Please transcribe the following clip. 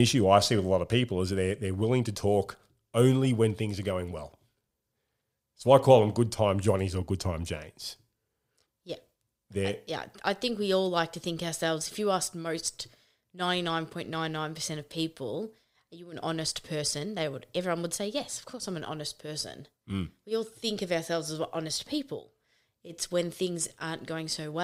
issue i see with a lot of people is that they're, they're willing to talk only when things are going well so i call them good time johnnies or good time janes yeah I, Yeah. i think we all like to think ourselves if you asked most 99.99% of people are you an honest person they would everyone would say yes of course i'm an honest person mm. we all think of ourselves as honest people it's when things aren't going so